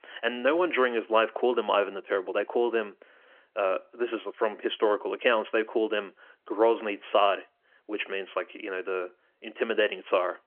and no one during his life called him ivan the terrible they called him uh this is from historical accounts they called him grozny tsar which means like you know the intimidating tsar